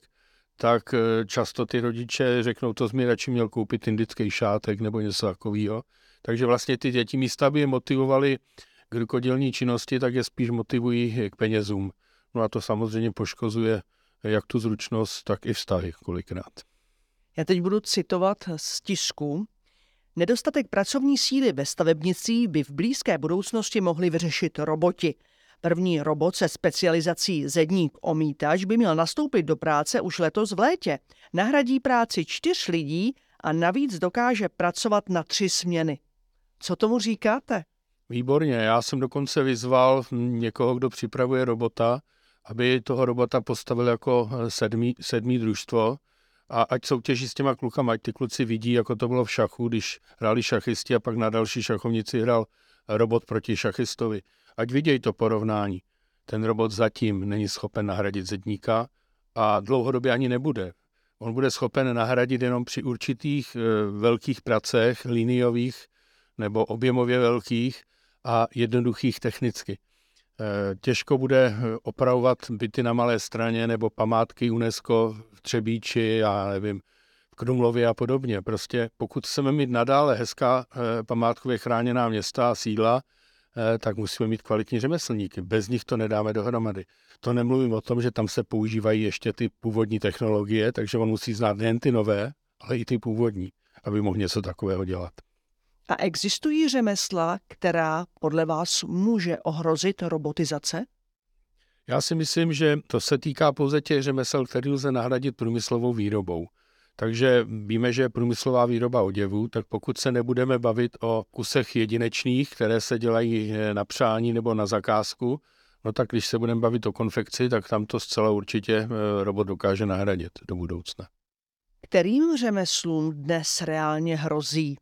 tak často ty rodiče řeknou, to jsi radši měl koupit indický šátek nebo něco takového. Takže vlastně ty děti místa by je motivovaly k rukodělní činnosti, tak je spíš motivují k penězům. No a to samozřejmě poškozuje jak tu zručnost, tak i vztahy kolikrát. Já teď budu citovat z tisku. Nedostatek pracovní síly ve stavebnicí by v blízké budoucnosti mohli vyřešit roboti. První robot se specializací zedník omítač by měl nastoupit do práce už letos v létě. Nahradí práci čtyř lidí a navíc dokáže pracovat na tři směny. Co tomu říkáte? Výborně, já jsem dokonce vyzval někoho, kdo připravuje robota, aby toho robota postavil jako sedmý, družstvo. A ať soutěží s těma klukama, ať ty kluci vidí, jako to bylo v šachu, když hráli šachisti a pak na další šachovnici hrál robot proti šachistovi. Ať vidějí to porovnání. Ten robot zatím není schopen nahradit zedníka a dlouhodobě ani nebude. On bude schopen nahradit jenom při určitých velkých pracech, liniových nebo objemově velkých a jednoduchých technicky. Těžko bude opravovat byty na malé straně nebo památky UNESCO v Třebíči, a nevím, v Krumlově a podobně. Prostě pokud chceme mít nadále hezká památkově chráněná města a sídla, tak musíme mít kvalitní řemeslníky. Bez nich to nedáme dohromady. To nemluvím o tom, že tam se používají ještě ty původní technologie, takže on musí znát nejen ty nové, ale i ty původní, aby mohl něco takového dělat. A existují řemesla, která podle vás může ohrozit robotizace? Já si myslím, že to se týká pouze těch řemesel, které lze nahradit průmyslovou výrobou. Takže víme, že je průmyslová výroba oděvů, tak pokud se nebudeme bavit o kusech jedinečných, které se dělají na přání nebo na zakázku, no tak když se budeme bavit o konfekci, tak tam to zcela určitě robot dokáže nahradit do budoucna. Kterým řemeslům dnes reálně hrozí